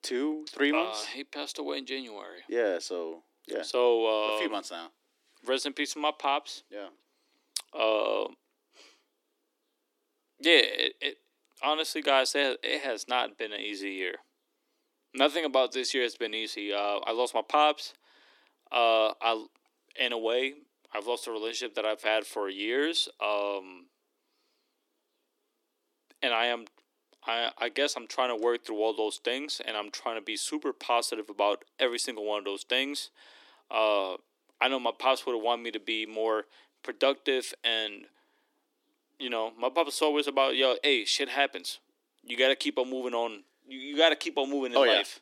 two three months uh, he passed away in january yeah so yeah so uh, a few months now rest in peace with my pops. Yeah. Uh. Yeah, it, it honestly guys, it has, it has not been an easy year. Nothing about this year has been easy. Uh I lost my pops. Uh I in a way, I've lost a relationship that I've had for years. Um and I am I I guess I'm trying to work through all those things and I'm trying to be super positive about every single one of those things. Uh I know my pops would have wanted me to be more productive and you know my pops always about yo hey shit happens you got to keep on moving on you, you got to keep on moving in oh, life yeah,